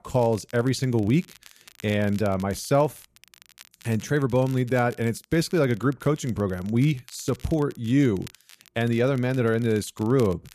calls every single week and uh, myself and trevor bohm lead that and it's basically like a group coaching program we support you and the other men that are in this group, uh,